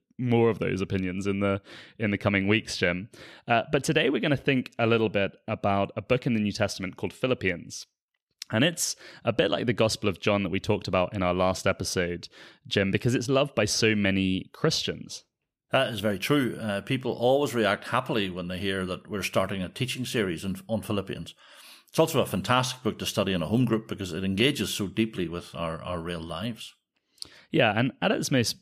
more of those opinions in the in the coming weeks, Jim. Uh, But today we're going to think a little bit about a book in the New Testament called Philippians, and it's a bit like the Gospel of John that we talked about in our last episode, Jim, because it's loved by so many Christians. That is very true. Uh, People always react happily when they hear that we're starting a teaching series on Philippians. It's also a fantastic book to study in a home group because it engages so deeply with our, our real lives. Yeah, and at its most